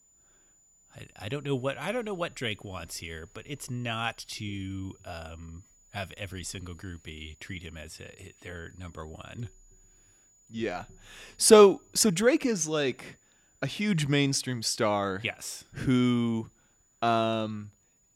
I don't know what I don't know what Drake wants here, but it's not to um, have every single groupie treat him as a, their number one. Yeah, so so Drake is like a huge mainstream star, yes, who um,